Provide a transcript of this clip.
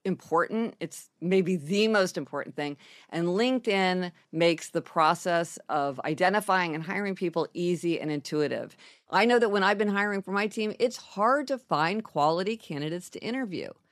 important. It's maybe the most important thing. And LinkedIn makes the process of identifying and hiring people easy and intuitive. I know that when I've been hiring for my team, it's hard to find quality candidates to interview.